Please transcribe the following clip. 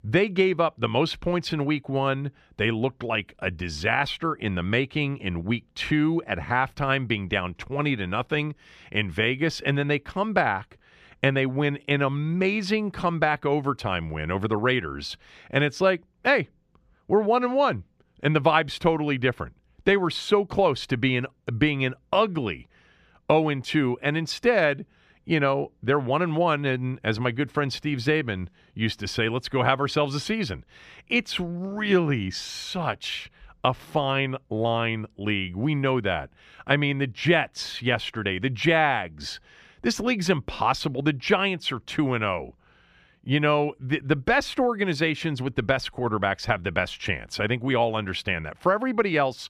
They gave up the most points in week one. They looked like a disaster in the making in week two at halftime, being down 20 to nothing in Vegas. And then they come back. And they win an amazing comeback overtime win over the Raiders. And it's like, hey, we're one and one. And the vibe's totally different. They were so close to being being an ugly 0 and 2. And instead, you know, they're one and one. And as my good friend Steve Zabin used to say, let's go have ourselves a season. It's really such a fine line league. We know that. I mean, the Jets yesterday, the Jags. This league's impossible. The Giants are 2 and 0. You know, the, the best organizations with the best quarterbacks have the best chance. I think we all understand that. For everybody else,